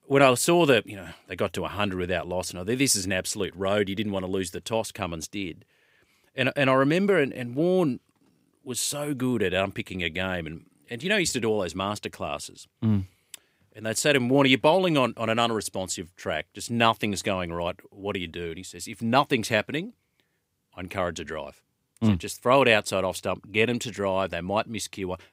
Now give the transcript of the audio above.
When I saw that, you know, they got to 100 without loss, and I This is an absolute road. You didn't want to lose the toss. Cummins did. And, and I remember, and, and Warren was so good at unpicking a game. And, and you know, he used to do all those master classes. Mm. And they'd say to him, are you are bowling on, on an unresponsive track? Just nothing's going right. What do you do? And he says, If nothing's happening, I encourage a drive. So mm. Just throw it outside off stump, get them to drive. They might miss Kiwa.